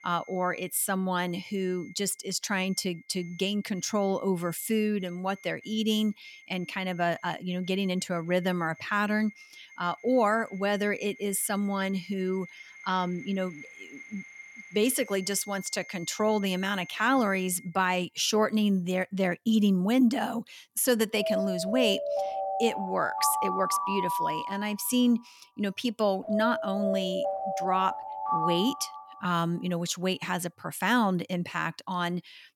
or it's someone who just is trying to to gain control over food and what they're eating and kind of a, a you know getting into a rhythm or a pattern uh, or whether it is someone who um, you know, basically just wants to control the amount of calories by shortening their their eating window so that they can lose weight it works it works beautifully and i've seen you know people not only drop weight um, you know which weight has a profound impact on